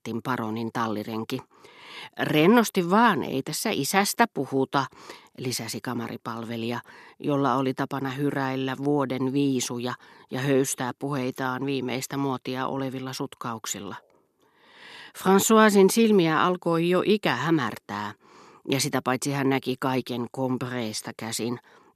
paronin tallirenki. Rennosti vaan, ei tässä isästä puhuta, lisäsi kamaripalvelija, jolla oli tapana hyräillä vuoden viisuja ja höystää puheitaan viimeistä muotia olevilla sutkauksilla. Françoisin silmiä alkoi jo ikä hämärtää, ja sitä paitsi hän näki kaiken kompreista käsin